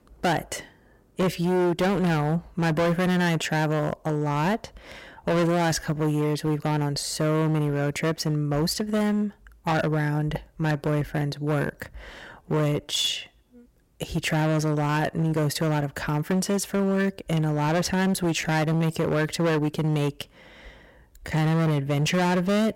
But if you don't know, my boyfriend and I travel a lot. Over the last couple of years, we've gone on so many road trips and most of them are around my boyfriend's work, which he travels a lot and he goes to a lot of conferences for work. And a lot of times we try to make it work to where we can make kind of an adventure out of it.